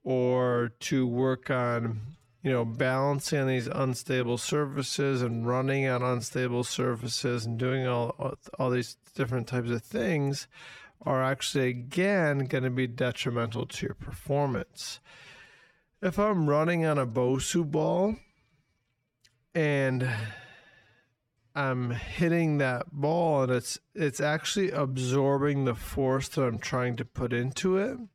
or to work on, you know, balancing on these unstable surfaces and running on unstable surfaces and doing all, all these different types of things are actually again going to be detrimental to your performance. If I'm running on a BOSU ball and I'm hitting that ball and it's, it's actually absorbing the force that I'm trying to put into it,